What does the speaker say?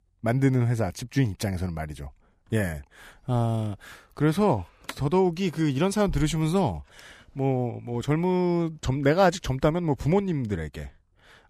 만드는 회사 집주인 입장에서는 말이죠. 예. 아~ 그래서 더더욱이 그 이런 사연 들으시면서 뭐~ 뭐~ 젊은 젊, 내가 아직 젊다면 뭐 부모님들에게